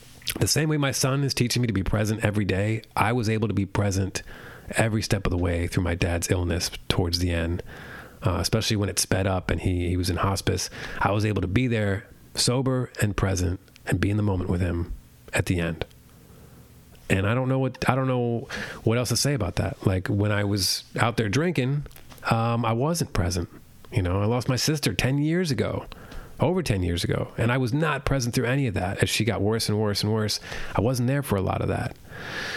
the same way my son is teaching me to be present every day, I was able to be present every step of the way through my dad's illness towards the end, uh, especially when it sped up and he, he was in hospice. I was able to be there sober and present and be in the moment with him at the end. And I don't know what, I don't know what else to say about that. Like when I was out there drinking, um, I wasn't present. You know, I lost my sister 10 years ago. Over ten years ago, and I was not present through any of that. As she got worse and worse and worse, I wasn't there for a lot of that.